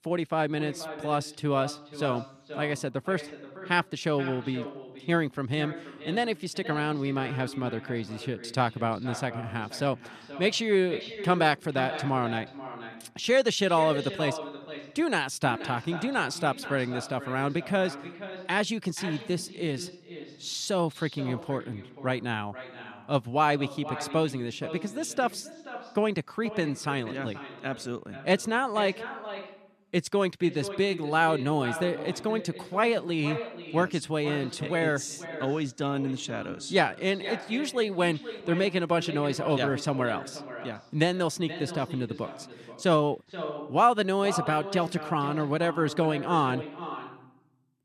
45 minutes plus to us so like i said the first half of the show will be hearing from him and then if you stick around we might have some other crazy shit to talk about in the second half so make sure you come back for that tomorrow night share the shit all over the place do not stop talking do not stop spreading this stuff around because as you can see this is so freaking important right now of why we keep exposing this shit because this stuff's going to creep in silently yeah, absolutely it's not like it's going to be this big loud noise. it's going to quietly work yes. its way in to it, where it's always done in the shadows. Yeah, and it's usually when they're making a bunch of noise over yeah. somewhere else. Yeah. And then they'll sneak this stuff into the books. So, while the noise about Delta Cron or whatever is going on,